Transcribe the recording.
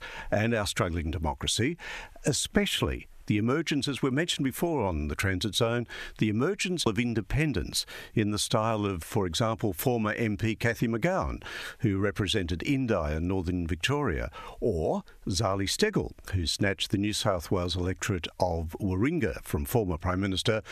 and our struggling democracy, especially the emergence, as we mentioned before on the Transit Zone, the emergence of independence in the style of, for example, former MP Cathy McGowan, who represented Indi in Northern Victoria. Or Zali Stegel, who snatched the New South Wales electorate of Warringah from former Prime Minister